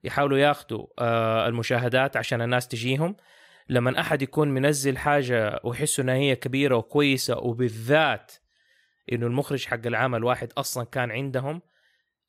يحاولوا ياخذوا آه المشاهدات عشان الناس تجيهم لما احد يكون منزل حاجه ويحسوا انها هي كبيره وكويسه وبالذات انه المخرج حق العمل واحد اصلا كان عندهم